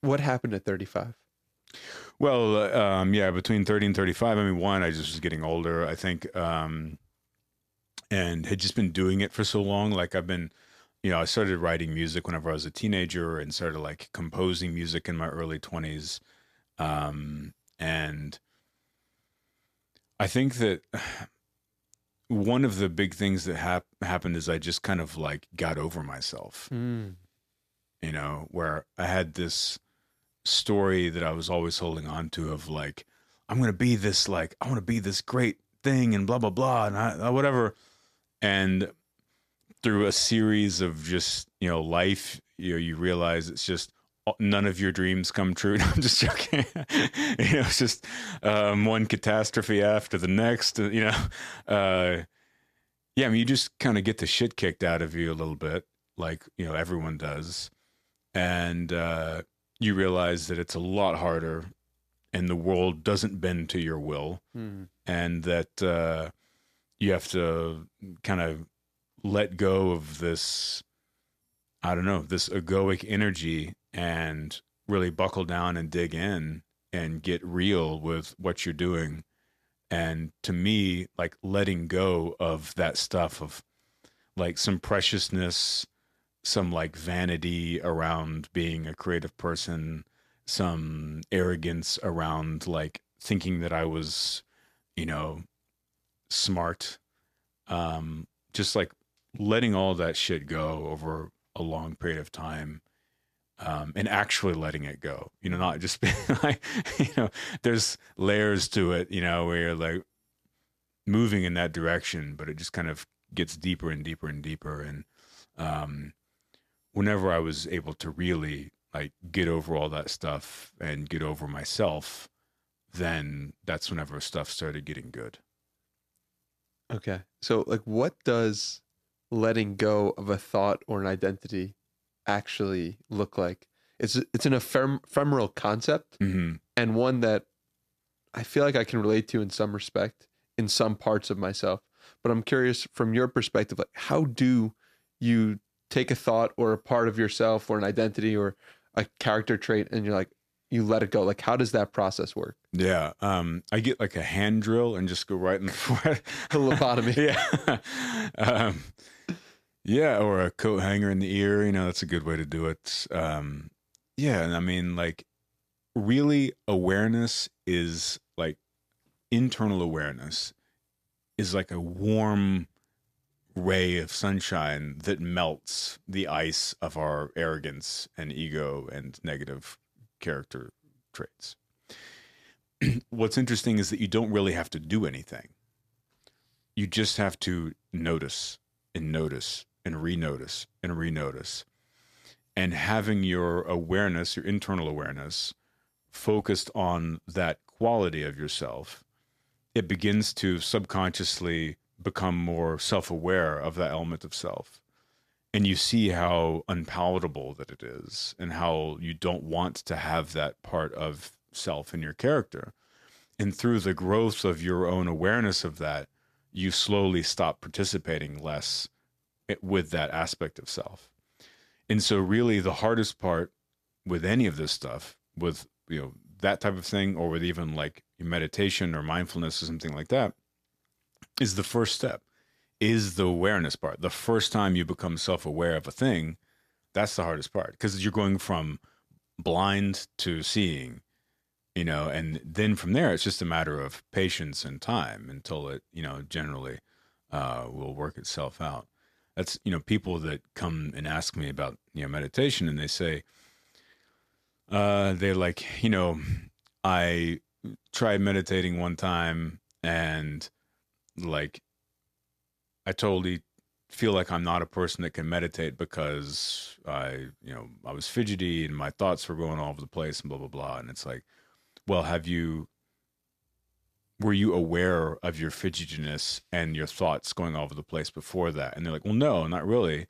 what happened at 35 well, um, yeah, between 30 and 35, I mean, one, I just was getting older, I think, um, and had just been doing it for so long. Like, I've been, you know, I started writing music whenever I was a teenager and started like composing music in my early 20s. Um, and I think that one of the big things that hap- happened is I just kind of like got over myself, mm. you know, where I had this story that i was always holding on to of like i'm going to be this like i want to be this great thing and blah blah blah and I, I whatever and through a series of just you know life you know, you realize it's just none of your dreams come true no, i'm just joking you know it's just um, one catastrophe after the next you know uh yeah i mean you just kind of get the shit kicked out of you a little bit like you know everyone does and uh you realize that it's a lot harder and the world doesn't bend to your will mm. and that uh you have to kind of let go of this i don't know this egoic energy and really buckle down and dig in and get real with what you're doing and to me like letting go of that stuff of like some preciousness some like vanity around being a creative person, some arrogance around like thinking that I was, you know, smart. Um, just like letting all that shit go over a long period of time. Um, and actually letting it go, you know, not just being like, you know, there's layers to it, you know, where you're like moving in that direction, but it just kind of gets deeper and deeper and deeper. And, um, whenever i was able to really like get over all that stuff and get over myself then that's whenever stuff started getting good okay so like what does letting go of a thought or an identity actually look like it's it's an ephemeral concept mm-hmm. and one that i feel like i can relate to in some respect in some parts of myself but i'm curious from your perspective like how do you take a thought or a part of yourself or an identity or a character trait and you're like you let it go like how does that process work yeah um i get like a hand drill and just go right in the lobotomy yeah um yeah or a coat hanger in the ear you know that's a good way to do it um yeah and i mean like really awareness is like internal awareness is like a warm ray of sunshine that melts the ice of our arrogance and ego and negative character traits. What's interesting is that you don't really have to do anything. You just have to notice and notice and renotice and renotice. And having your awareness, your internal awareness, focused on that quality of yourself, it begins to subconsciously, become more self-aware of that element of self and you see how unpalatable that it is and how you don't want to have that part of self in your character and through the growth of your own awareness of that you slowly stop participating less with that aspect of self and so really the hardest part with any of this stuff with you know that type of thing or with even like meditation or mindfulness or something like that is the first step, is the awareness part. The first time you become self-aware of a thing, that's the hardest part, because you're going from blind to seeing, you know, and then from there, it's just a matter of patience and time until it, you know, generally uh, will work itself out. That's, you know, people that come and ask me about, you know, meditation, and they say, uh, they're like, you know, I tried meditating one time and like i totally feel like i'm not a person that can meditate because i you know i was fidgety and my thoughts were going all over the place and blah blah blah and it's like well have you were you aware of your fidgetiness and your thoughts going all over the place before that and they're like well no not really